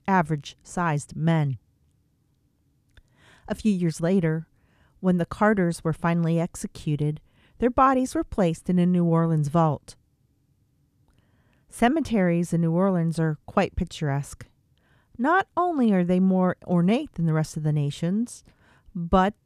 average sized men. A few years later, when the Carters were finally executed, their bodies were placed in a New Orleans vault. Cemeteries in New Orleans are quite picturesque. Not only are they more ornate than the rest of the nations, but